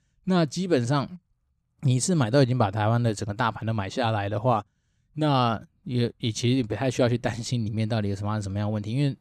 那基本上你是买到已经把台湾的整个大盘都买下来的话，那。也也其实不太需要去担心里面到底有什么什么样的问题，因